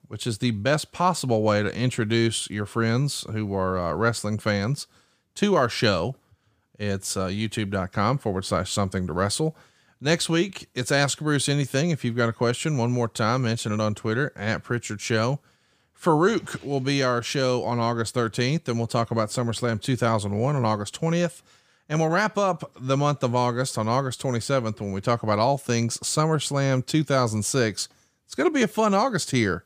which is the best possible way to introduce your friends who are uh, wrestling fans to our show. It's uh, youtube.com forward slash something to wrestle. Next week, it's Ask Bruce Anything. If you've got a question, one more time, mention it on Twitter at Pritchard Show. Farouk will be our show on August 13th, and we'll talk about SummerSlam 2001 on August 20th. And we'll wrap up the month of August on August 27th when we talk about all things SummerSlam 2006. It's going to be a fun August here